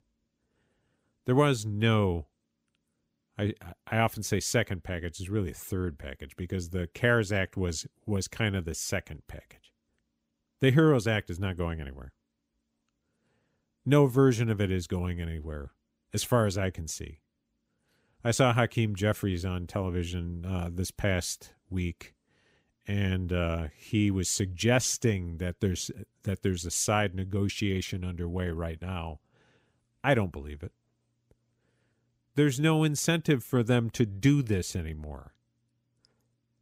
There was no, I, I often say second package is really a third package because the CARES Act was was kind of the second package. The HEROES Act is not going anywhere. No version of it is going anywhere as far as I can see. I saw Hakeem Jeffries on television uh, this past week, and uh, he was suggesting that there's that there's a side negotiation underway right now. I don't believe it. There's no incentive for them to do this anymore.